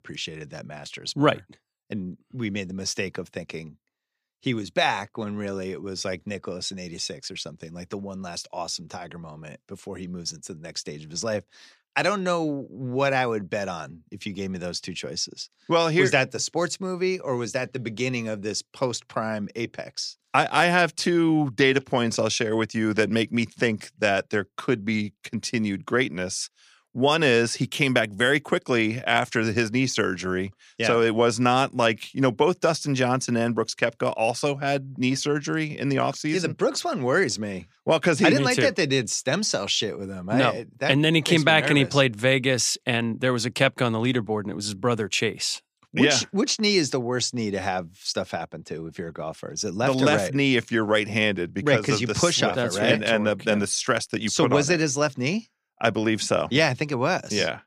that Masters. More. Right. And we made the mistake of thinking he was back when really it was like Nicholas in 86 or something, like the one last awesome Tiger moment before he moves into the next stage of his life. I don't know what I would bet on if you gave me those two choices. Well, here's that the sports movie or was that the beginning of this post prime apex? I, I have two data points I'll share with you that make me think that there could be continued greatness. One is he came back very quickly after the, his knee surgery. Yeah. So it was not like, you know, both Dustin Johnson and Brooks Kepka also had knee surgery in the offseason. Yeah, the Brooks one worries me. Well, because he I didn't like too. that they did stem cell shit with him. No. I, and then he came back and he played Vegas, and there was a Kepka on the leaderboard, and it was his brother Chase. Which, yeah. which knee is the worst knee to have stuff happen to if you're a golfer? Is it left The left, or left right? knee if you're right-handed right handed because you the, push up right? and, and, yeah. and the stress that you so put So was on it his left knee? I believe so. Yeah, I think it was. Yeah,